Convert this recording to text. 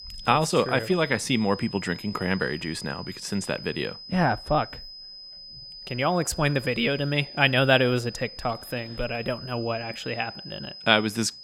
I also true. I feel like I see more people drinking cranberry juice now because since that video. Yeah, fuck. Can y'all explain the video to me? I know that it was a TikTok thing, but I don't know what actually happened in it. Uh, it was this